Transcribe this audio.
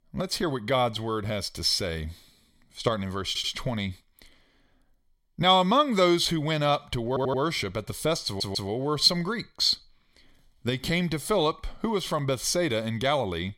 let's hear what god's word has to say starting in verse 20 now among those who went up to worship at the festival were some greeks they came to Philip, who was from Bethsaida in Galilee,